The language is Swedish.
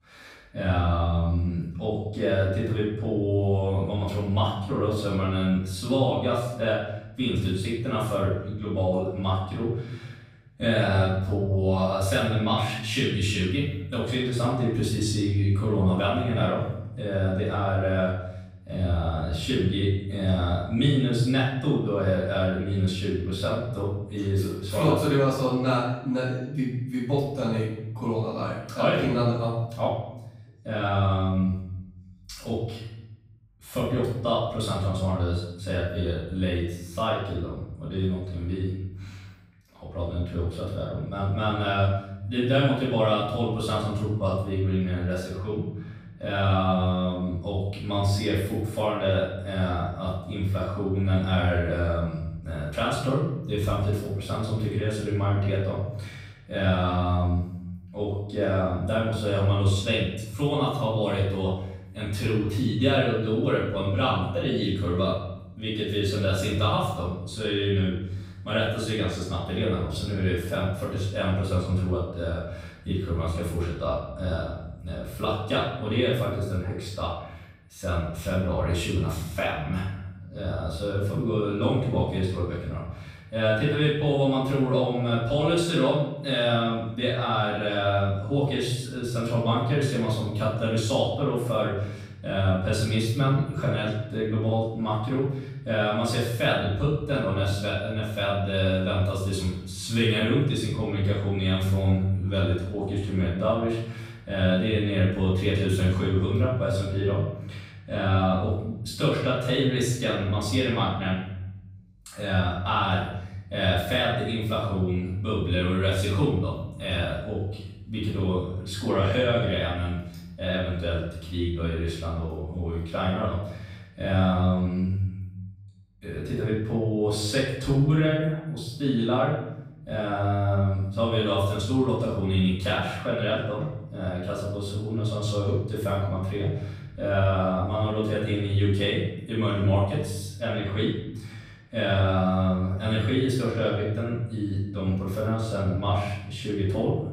och, eh, tittar vi på vad man tror om makro, då, så är man den svagaste vinstutsikterna för global makro eh, på, sen mars 2020. Det är också intressant, det är precis i coronavändningen där då. Eh, det är eh, 20... Eh, minus netto då är, är minus 20 då. I så, förlåt, så det var alltså vid vi botten i corona där? Eller ja. Det innan det. Det, ja. ja. Mm. Eh, och 48 procent av ansvarande säger att vi är “late cycle” då, Och det är ju någonting vi har pratat om, tror jag också att vi är då. Men, men eh, det är däremot är det bara 12 procent som tror på att vi går in i en recession. Eh, och Man ser fortfarande eh, att inflationen är eh, transitor. Det är 52 procent som tycker det, så det är majoritet. Då. Eh, och, eh, däremot har man då svängt från att ha varit då en tro tidigare under året på en brantare gilkurva, vilket vi sedan dess inte har haft, då. så är det ju nu man rättar sig ganska snabbt i om så nu är det fem, 41% som tror att eh, yieldkurvan ska fortsätta eh, flacka. Och det är faktiskt den högsta sedan februari 2005. Så får vi får gå långt tillbaka i historieböckerna. Eh, tittar vi på vad man tror om policy då. Eh, det är Hawkers eh, centralbanker ser man som katalysator då för eh, pessimismen, generellt eh, globalt makro. Eh, man ser fed putten då, när, Sve- när Fed eh, väntas liksom svänga runt i sin kommunikation igen från väldigt Hawkers till och med Dovish. Eh, det är nere på 3700 på på då Uh, och Största tail man ser i marknaden uh, är uh, Fed, inflation, bubblor och recession. Då. Uh, och, vilket då skårar högre än en uh, eventuellt krig då, i Ryssland och, och Ukraina. Då. Uh, tittar vi på sektorer och stilar uh, så har vi då haft en stor rotation in i cash generellt. Då kassapositionen, så han sa upp till 5,3. Man har roterat in i UK, i Murder Markets, energi. Energi är största övervikten i de portföljerna sedan mars 2012.